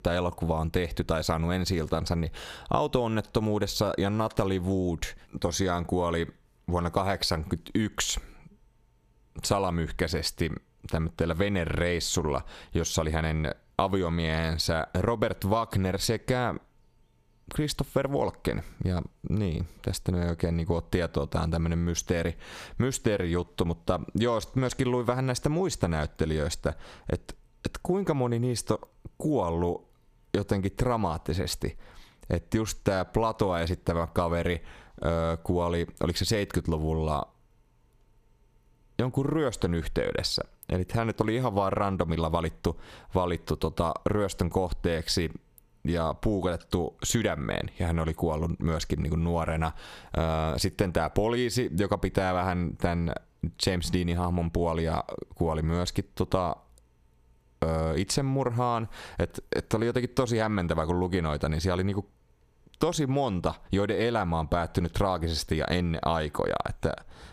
tämä elokuva on tehty tai saanut ensi iltansa, niin auto ja Natalie Wood tosiaan kuoli vuonna 1981 salamyhkäisesti tämmöisellä venereissulla, jossa oli hänen aviomiehensä Robert Wagner sekä Christopher Wolken. Ja niin, tästä ei oikein niinku ole tietoa, tämä on tämmöinen mysteeri, mysteeri juttu. Mutta joo, sitten myöskin luin vähän näistä muista näyttelijöistä, että et kuinka moni niistä on kuollut jotenkin dramaattisesti. Että just tämä Platoa esittävä kaveri ö, kuoli, oliko se 70-luvulla, jonkun ryöstön yhteydessä. Eli hänet oli ihan vaan randomilla valittu, valittu tota ryöstön kohteeksi ja puukotettu sydämeen. Ja hän oli kuollut myöskin niinku nuorena. Öö, sitten tämä poliisi, joka pitää vähän tämän James Deanin hahmon puolia, kuoli myöskin tota, öö, itsemurhaan. Että et oli jotenkin tosi hämmentävä, kun lukinoita, niin siellä oli niinku tosi monta, joiden elämä on päättynyt traagisesti ja ennen aikoja. Että